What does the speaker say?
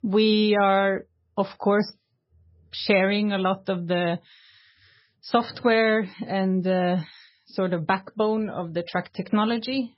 we are, of course, Sharing a lot of the software and uh, sort of backbone of the track technology